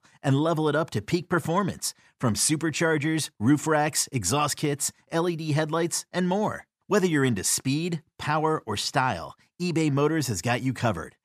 and level it up to peak performance from superchargers, roof racks, exhaust kits, LED headlights, and more. Whether you're into speed, power, or style, eBay Motors has got you covered.